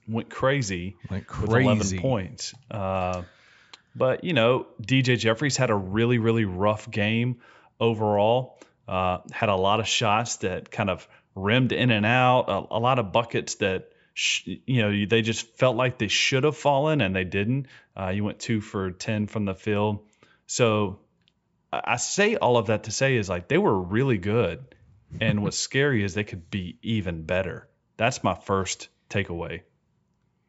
went crazy, like crazy. with 11 points. Uh, but you know DJ Jeffries had a really really rough game overall. Uh, had a lot of shots that kind of. Rimmed in and out a, a lot of buckets that sh- you know you, they just felt like they should have fallen and they didn't. Uh, you went two for 10 from the field. So I, I say all of that to say is like they were really good, and what's scary is they could be even better. That's my first takeaway,